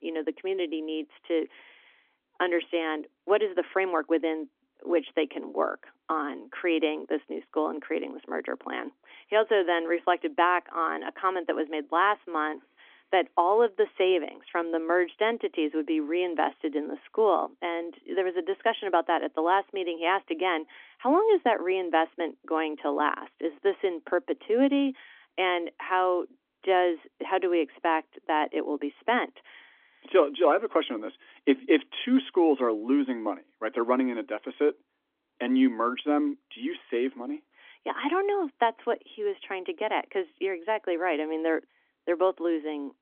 You know, the community needs to understand what is the framework within which they can work on creating this new school and creating this merger plan. He also then reflected back on a comment that was made last month that all of the savings from the merged entities would be reinvested in the school and there was a discussion about that at the last meeting he asked again how long is that reinvestment going to last is this in perpetuity and how does how do we expect that it will be spent? Jill, Jill, I have a question on this. If if two schools are losing money, right? They're running in a deficit, and you merge them, do you save money? Yeah, I don't know if that's what he was trying to get at cuz you're exactly right. I mean, they're they're both losing